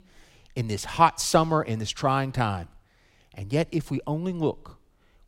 in this hot summer, in this trying time. And yet, if we only look,